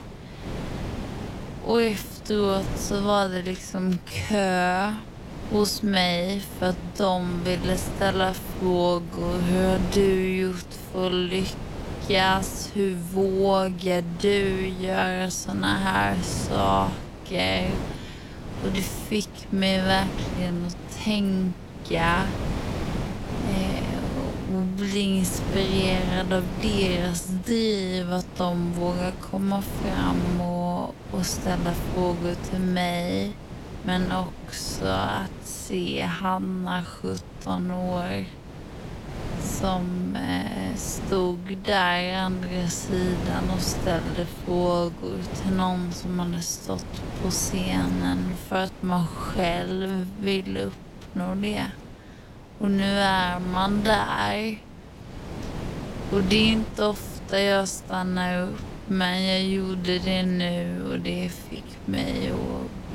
och Efteråt så var det liksom kö hos mig för att de ville ställa frågor. Hur har du gjort för att lyckas? Hur vågar du göra såna här saker? Och Det fick mig verkligen att tänka och bli inspirerad av deras driv att de vågar komma fram och ställa frågor till mig men också att se Hanna, 17 år, som stod där andra sidan och ställde frågor till någon som hade stått på scenen för att man själv vill uppnå det. Och nu är man där. Och Det är inte ofta jag stannar upp, men jag gjorde det nu och det fick mig att-